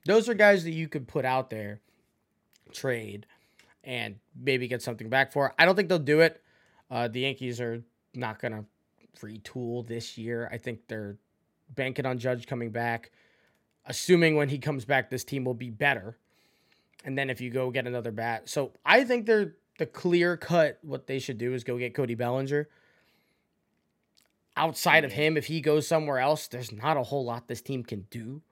those are guys that you could put out there, trade. And maybe get something back for it. I don't think they'll do it. Uh, The Yankees are not going to retool this year. I think they're banking on Judge coming back, assuming when he comes back, this team will be better. And then if you go get another bat. So I think they're the clear cut. What they should do is go get Cody Bellinger. Outside of him, if he goes somewhere else, there's not a whole lot this team can do